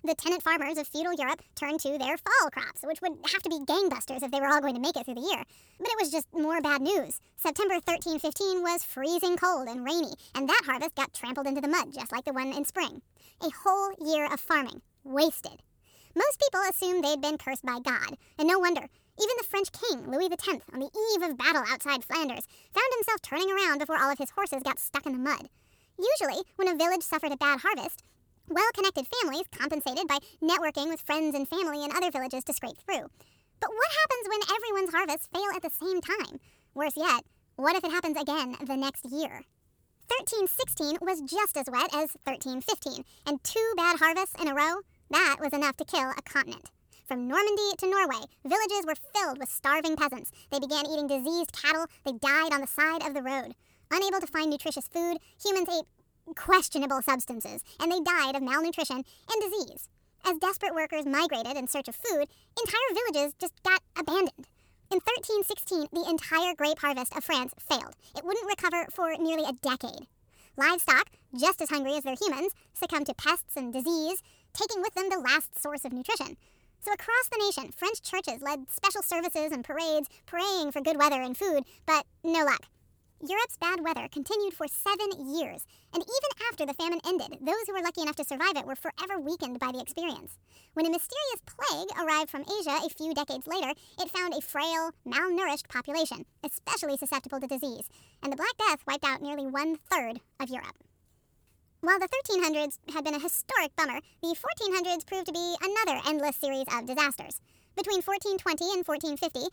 the tenant farmers of feudal Europe turned to their fall crops, which would have to be gangbusters if they were all going to make it through the year. But it was just more bad news. September 1315 was freezing cold and rainy, and that harvest got trampled into the mud just like the one in spring. A whole year of farming wasted. Most people assumed they had been cursed by God, and no wonder. Even the French king, Louis X, on the eve of battle outside Flanders, found himself turning around before all of his horses got stuck in the mud. Usually, when a village suffered a bad harvest, well connected families compensated by networking with friends and family in other villages to scrape through. But what happens when everyone's harvests fail at the same time? Worse yet, what if it happens again the next year? 1316 was just as wet as 1315, and two bad harvests in a row? That was enough to kill a continent. From Normandy to Norway, villages were filled with starving peasants. They began eating diseased cattle. They died on the side of the road. Unable to find nutritious food, humans ate questionable substances and they died of malnutrition and disease. As desperate workers migrated in search of food, entire villages just got abandoned. In 1316, the entire grape harvest of France failed. It wouldn't recover for nearly a decade. Livestock, just as hungry as their humans, succumbed to pests and disease, taking with them the last source of nutrition. So, across the nation, French churches led special services and parades, praying for good weather and food, but no luck. Europe's bad weather continued for seven years, and even after the famine ended, those who were lucky enough to survive it were forever weakened by the experience. When a mysterious plague arrived from Asia a few decades later, it found a frail, malnourished population, especially susceptible to disease, and the Black Death wiped out nearly one third of Europe. While the 1300s had been a historic bummer, the 1400s proved to be another endless series of disasters. Between 1420 and 1450,